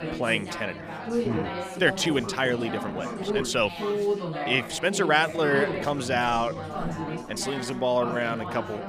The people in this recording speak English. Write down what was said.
playing tentative. Mm hmm they're two entirely different players. And so if Spencer Rattler comes out and slings the ball around a couple